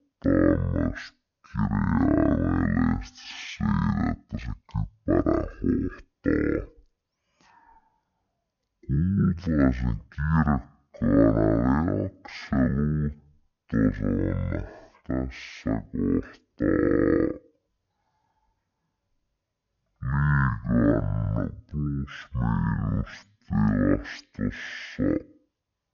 myös kirjaimellisesti siitä, että se kypärä hohtaa kultaisen kirkkaana. Eli Aksel Uttos on tässä kohtaa liigan plus-miinustilastossa